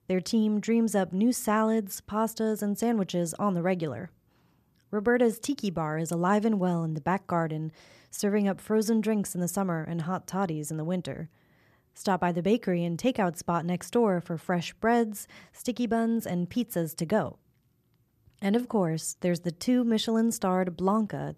Their team dreams up new salads, pastas, and sandwiches on the regular. Roberta's Tiki Bar is alive and well in the back garden, serving up frozen drinks in the summer and hot toddies in the winter. Stop by the bakery and takeout spot next door for fresh breads, sticky buns, and pizzas to go. And of course, there's the two Michelin starred Blanca